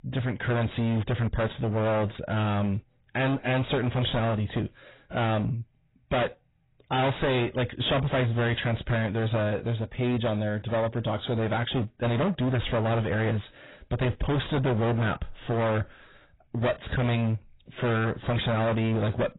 different currencies, different parts of the world, um, and and certain functionality too, um, but. I'll say, like Shopify is very transparent. There's a there's a page on their developer docs where they've actually, and they don't do this for a lot of areas, but they've posted their roadmap for what's coming for functionality, like what